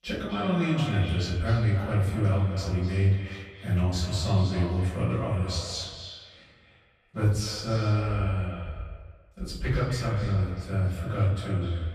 check him out on the internet. There's apparently quite a few albums that he made and also songs that he wrote for other artists. Let's, uh, let's pick up something that I forgot to.